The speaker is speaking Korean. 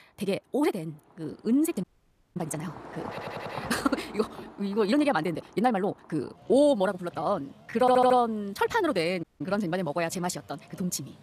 되게 오래된 그 은색 쟁반 있잖아요. 그 이거 이거 이런 얘기 하면 안 되는데 옛날 말로 그오 뭐라고 불렀던 그런 철판으로 된 그런 쟁반에 먹어야 제맛이었던 그 동치미.